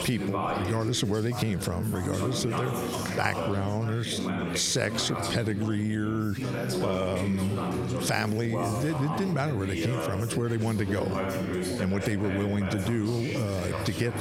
people regardless of where they came from regardless of their background or sex or pedigree or um, family it, it didn't matter where they came from it's where they wanted to go and what they were willing to do uh, to get